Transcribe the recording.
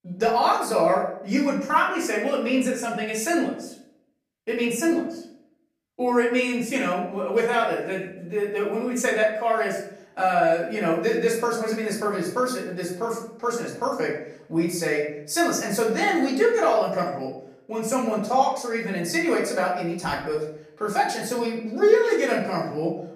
The odds are, you would probably say, well, it means that something is sinless. It means sinless. Or it means, you know, without the, the, the when we would say that car is, uh, you know, th- this person, what does it mean this, perfect is pers- this perf- person is perfect? We'd say sinless. And so then we do get all uncomfortable when someone talks or even insinuates about any type of perfection. So we really get uncomfortable